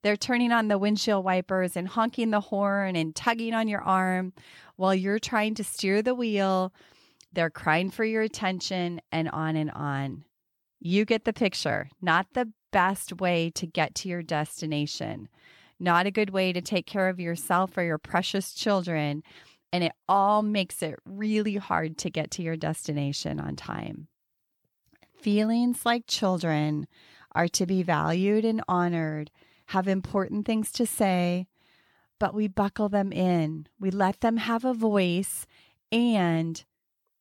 They're turning on the windshield wipers and honking the horn and tugging on your arm while you're trying to steer the wheel. They're crying for your attention and on and on. You get the picture, not the Best way to get to your destination. Not a good way to take care of yourself or your precious children. And it all makes it really hard to get to your destination on time. Feelings like children are to be valued and honored, have important things to say, but we buckle them in. We let them have a voice and